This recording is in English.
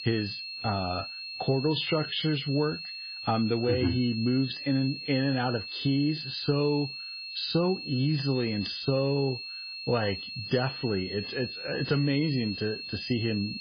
his uh, chordal structures work, um, the way mm-hmm. he moves in and in and out of keys so so easily and so like deftly. It's it's it's amazing to to see him